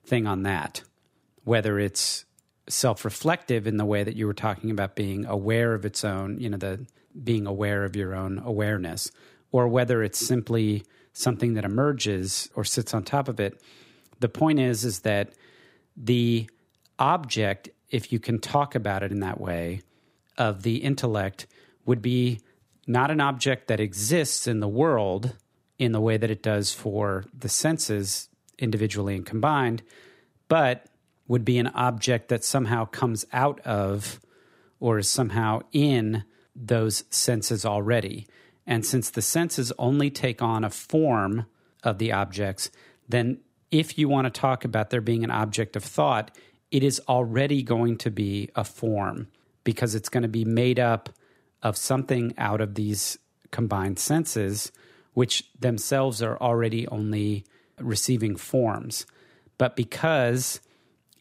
thing on that, whether it's Self reflective in the way that you were talking about being aware of its own, you know, the being aware of your own awareness, or whether it's simply something that emerges or sits on top of it. The point is, is that the object, if you can talk about it in that way, of the intellect would be not an object that exists in the world in the way that it does for the senses individually and combined, but. Would be an object that somehow comes out of or is somehow in those senses already. And since the senses only take on a form of the objects, then if you want to talk about there being an object of thought, it is already going to be a form because it's going to be made up of something out of these combined senses, which themselves are already only receiving forms. But because